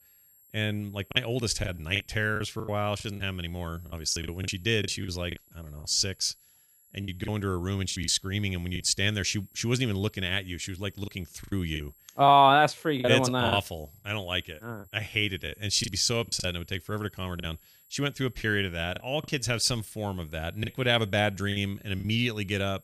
and like my oldest had night terrors for a while she doesn't have them more, obviously but when she did she was like i don't know six and you'd go into her room and she'd be screaming and when you'd stand there she, she wasn't even looking at you she was like looking through you oh that's freaky that's awful i don't like it uh. i hated it and she'd be so upset and it would take forever to calm her down she went through a period of that all kids have some form of that nick would have a bad dream and immediately get up